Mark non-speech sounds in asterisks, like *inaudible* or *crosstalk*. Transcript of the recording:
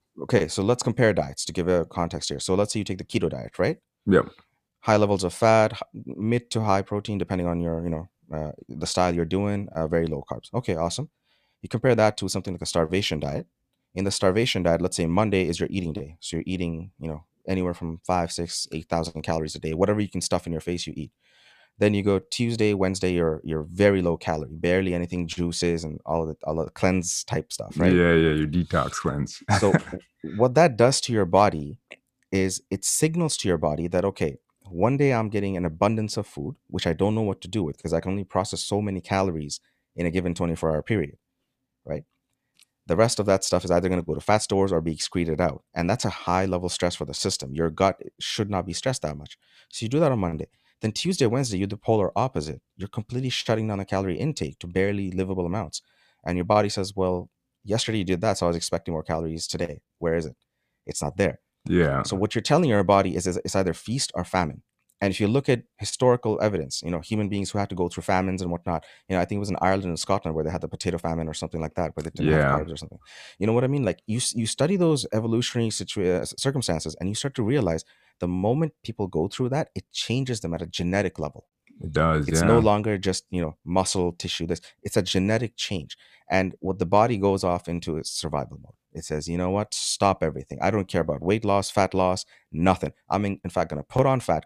Okay, so let's compare diets to give a context here. So let's say you take the keto diet, right? Yep. High levels of fat, mid to high protein, depending on your, you know, uh, the style you're doing. Uh, very low carbs. Okay, awesome. You compare that to something like a starvation diet. In the starvation diet, let's say Monday is your eating day. So you're eating, you know, anywhere from five, six, eight thousand calories a day, whatever you can stuff in your face you eat. Then you go Tuesday, Wednesday, you're you're very low calorie, barely anything, juices and all, the, all the cleanse type stuff, right? Yeah, yeah, your detox cleanse. *laughs* so what that does to your body is it signals to your body that okay, one day I'm getting an abundance of food, which I don't know what to do with, because I can only process so many calories in a given 24 hour period. Right? The rest of that stuff is either going to go to fat stores or be excreted out. And that's a high level stress for the system. Your gut should not be stressed that much. So you do that on Monday. Then Tuesday, Wednesday, you do the polar opposite. You're completely shutting down the calorie intake to barely livable amounts. And your body says, well, yesterday you did that. So I was expecting more calories today. Where is it? It's not there. Yeah. So what you're telling your body is, is it's either feast or famine. And if you look at historical evidence, you know human beings who had to go through famines and whatnot. You know, I think it was in Ireland and Scotland where they had the potato famine or something like that, where they didn't yeah. have carbs or something. You know what I mean? Like you, you study those evolutionary situ- circumstances, and you start to realize the moment people go through that, it changes them at a genetic level. It does. It's yeah. no longer just you know muscle tissue. This it's a genetic change, and what the body goes off into is survival mode. It says, you know what, stop everything. I don't care about weight loss, fat loss, nothing. I'm in, in fact going to put on fat